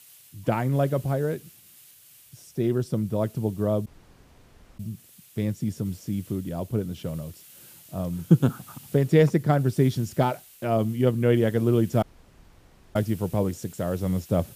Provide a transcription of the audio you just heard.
dine like a pirate, savor some delectable grub, f- fancy some seafood. Yeah, I'll put it in the show notes." Um fantastic conversation. Scott, um, you have no idea. I could literally talk to you for probably six hours on this stuff.